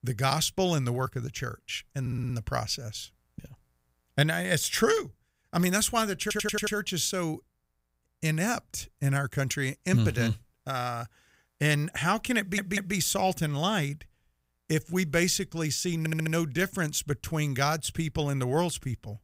the gospel and the work of the church in the process. Yeah, and I, it's true. I mean, that's why the church is so inept in our country, impotent. Mm-hmm. Uh, and how can it be salt and light if we basically see no difference between God's people and the world's people?